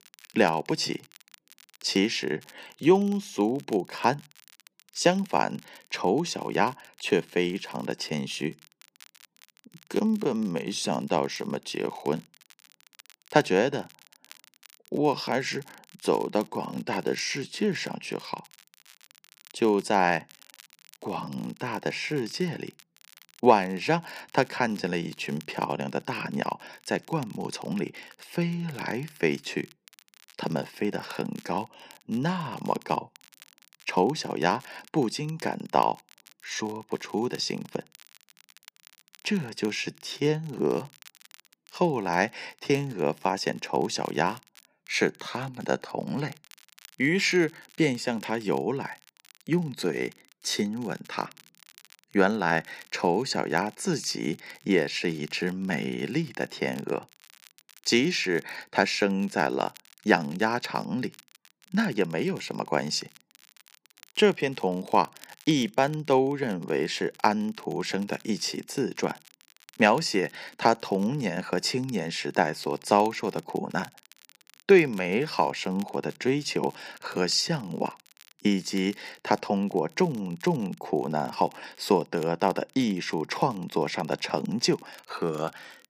，了不起，其实庸俗不堪。相反，丑小鸭却非常的谦虚，根本没想到什么结婚。他觉得，我还是走到广大的世界上去好。就在广大的世界里，晚上他看见了一群漂亮的大鸟在灌木丛里飞来飞去，它们飞得很高，那么高。丑小鸭不禁感到说不出的兴奋。这就是天鹅。后来，天鹅发现丑小鸭是它们的同类，于是便向它游来，用嘴亲吻它。原来，丑小鸭自己也是一只美丽的天鹅，即使它生在了养鸭场里，那也没有什么关系。这篇童话一般都认为是安徒生的一起自传，描写他童年和青年时代所遭受的苦难，对美好生活的追求和向往，以及他通过重重苦难后所得到的艺术创作上的成就和